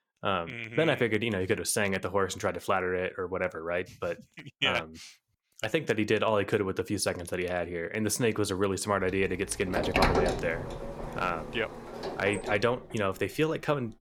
mm-hmm. Then I figured, you know, he could have sang at the horse and tried to flatter it or whatever, right? But yeah. um, I think that he did all he could with the few seconds that he had here, and the snake was a really smart idea to get skin magic all the way up there. Um, yeah, I I don't, you know, if they feel like coming